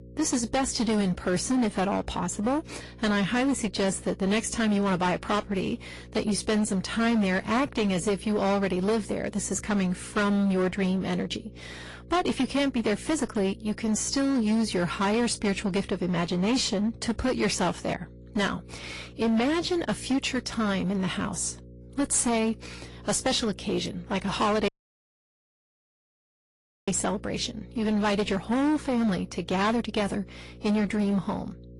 This is best to do in person if at all possible, and I highly suggest that the next time you want to buy a property that you spend some time there acting as if you already live there. This is coming from your dream energy. But if you can't be there physically, you can still use your higher spiritual gift of imagination to put yourself there. Now, imagine a future time in the house. Let's say a special occasion, like a holiday celebration. You've invited your whole family to gather together in your dream home.